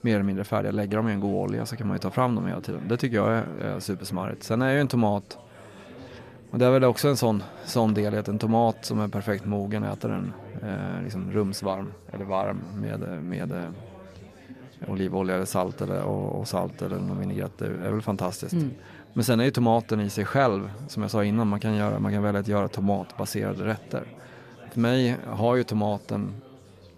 mer eller mindre färdiga. Lägger dem i en god olja så kan man ju ta fram dem hela tiden. Det tycker jag är, är supersmart. Sen är ju en tomat och det är väl också en sån, sån del, att en tomat som är perfekt mogen äter den eh, liksom rumsvarm eller varm med, med olivolja eller salt eller, och, och eller vinäger det är väl fantastiskt. Mm. Men sen är ju tomaten i sig själv, som jag sa innan, man kan, göra, man kan välja att göra tomatbaserade rätter. För mig har ju tomaten